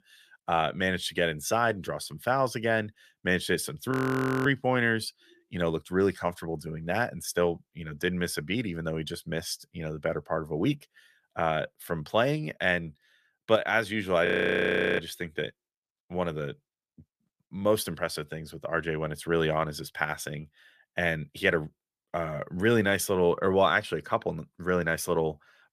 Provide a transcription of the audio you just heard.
uh managed to get inside and draw some fouls again managed to hit some three pointers you know looked really comfortable doing that and still you know didn't miss a beat even though he just missed you know the better part of a week uh from playing and but as usual i just think that one of the most impressive things with rj when it's really on is his passing and he had a uh, really nice little or well actually a couple really nice little